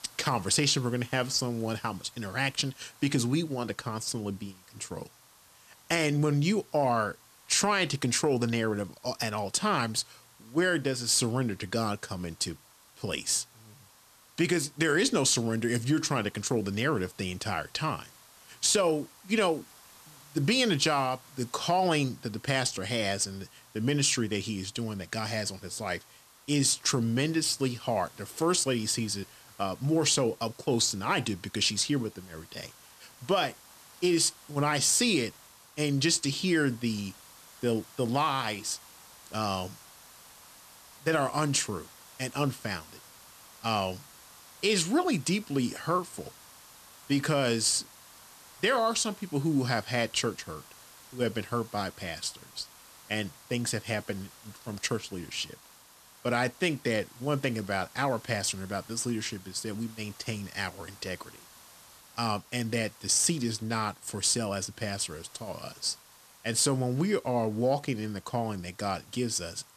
conversation we're going to have with someone how much interaction because we want to constantly be in control and when you are trying to control the narrative at all times where does a surrender to god come into place because there is no surrender if you're trying to control the narrative the entire time so you know the being a job the calling that the pastor has and the ministry that he is doing that god has on his life is tremendously hard. The first lady sees it uh, more so up close than I do because she's here with them every day. But it is when I see it and just to hear the, the, the lies um, that are untrue and unfounded um, is really deeply hurtful because there are some people who have had church hurt, who have been hurt by pastors and things have happened in, from church leadership. But I think that one thing about our pastor and about this leadership is that we maintain our integrity um, and that the seat is not for sale as the pastor has taught us. And so when we are walking in the calling that God gives us,